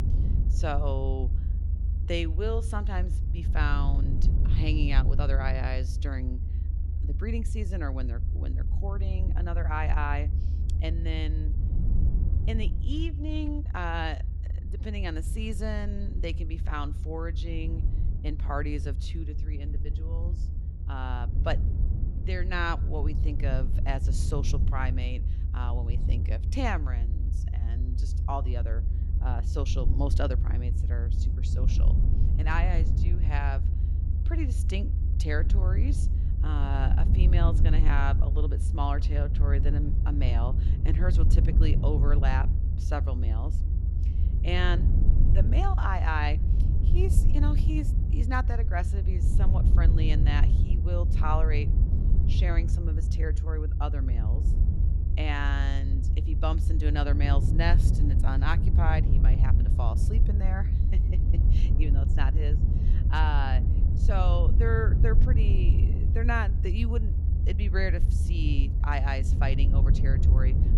so they will sometimes be found hanging out with other IIs during the breeding season or when they're when they're courting another I eye. And then in the evening, uh depending on the season, they can be found foraging in parties of two to three individuals. Uh, but they're not what we think of as a social primate uh when we think of tamarins and just all the other uh social most other primates that are super social. And I eyes do have pretty distinct territories. Uh, a female is going to have a little bit smaller territory than a, a male and hers will typically overlap several males and the male I, I, he's, you know, he's, he's not that aggressive. He's somewhat friendly in that he will tolerate sharing some of his territory with other males. And if he bumps into another male's nest and it's unoccupied, he might happen to fall asleep in there, even though it's not his, uh, so they're, they're pretty they're not that you wouldn't it'd be rare to see iis fighting over territory